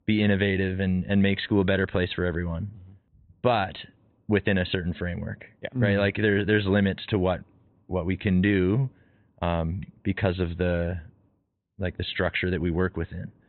be innovative and, and make school a better place for everyone, mm-hmm. but. Within a certain framework, yeah. right? Like there's there's limits to what, what we can do, um, because of the, like the structure that we work within.